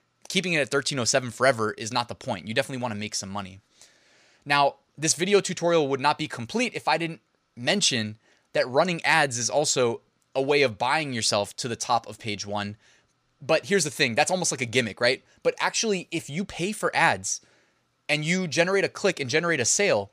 Keeping it at 1307 forever is not the point. You definitely want to make some money. Now, this video tutorial would not be complete if I didn't mention that running ads is also a way of buying yourself to the top of page one. But here's the thing that's almost like a gimmick, right? But actually, if you pay for ads and you generate a click and generate a sale,